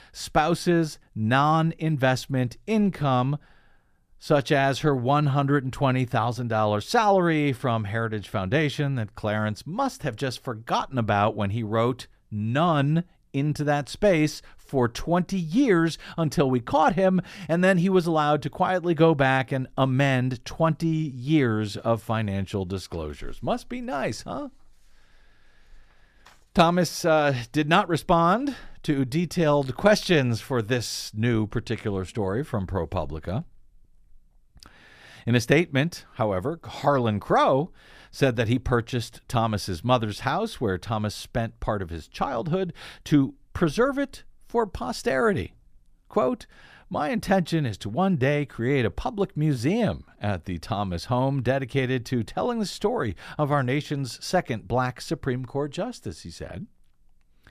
spouse's non-investment income, such as her $120,000 salary from Heritage Foundation, that Clarence must have just forgotten about when he wrote none. Into that space for 20 years until we caught him, and then he was allowed to quietly go back and amend 20 years of financial disclosures. Must be nice, huh? Thomas uh, did not respond to detailed questions for this new particular story from ProPublica. In a statement, however, Harlan Crow said that he purchased Thomas's mother's house, where Thomas spent part of his childhood, to preserve it for posterity. Quote My intention is to one day create a public museum at the Thomas home dedicated to telling the story of our nation's second black Supreme Court justice, he said.